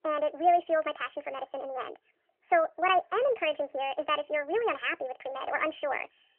and it really fueled my passion for medicine in the end. So, what I am encouraging here is that if you're really unhappy with pre med or unsure,